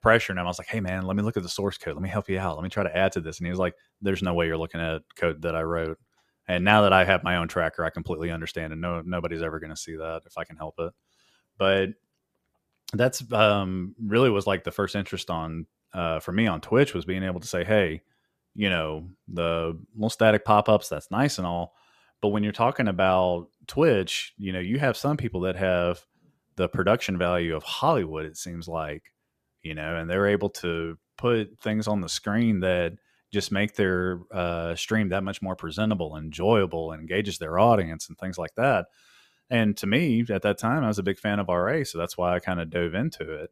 pressuring him. I was like, "Hey, man, let me look at the source code. Let me help you out. Let me try to add to this." And he was like, "There's no way you're looking at code that I wrote." And now that I have my own tracker, I completely understand, and no nobody's ever going to see that if I can help it. But that's um, really was like the first interest on uh, for me on Twitch was being able to say, hey, you know, the little static pop-ups—that's nice and all. But when you're talking about Twitch, you know, you have some people that have the production value of Hollywood. It seems like, you know, and they're able to put things on the screen that just make their uh, stream that much more presentable and enjoyable and engages their audience and things like that. And to me at that time, I was a big fan of RA. So that's why I kind of dove into it.